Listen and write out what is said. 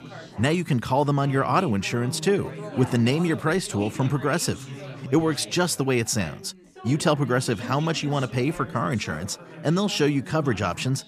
now you can call them on your auto insurance, too, with the name your price tool from progressive. it works just the way it sounds. you tell progressive how much you want to pay for car insurance, and they'll show you coverage options